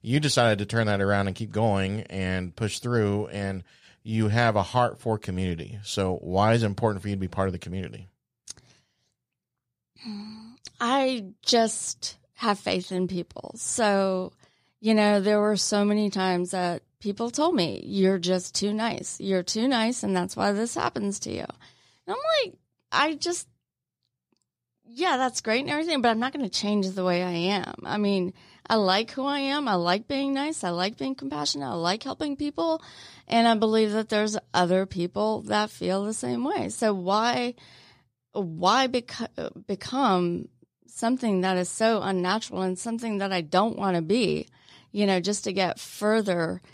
you decided to turn that around and keep going and push through. And you have a heart for community. So why is it important for you to be part of the community? I just have faith in people. So, you know, there were so many times that people told me, "You're just too nice. You're too nice, and that's why this happens to you." I'm like, I just, yeah, that's great and everything, but I'm not going to change the way I am. I mean, I like who I am. I like being nice. I like being compassionate. I like helping people. And I believe that there's other people that feel the same way. So why, why become something that is so unnatural and something that I don't want to be, you know, just to get further